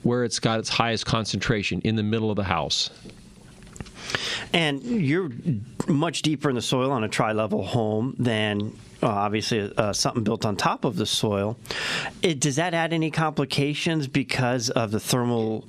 where it's got its highest concentration in the middle of the house. And you're much deeper in the soil on a tri level home than uh, obviously uh, something built on top of the soil. It, does that add any complications because of the thermal,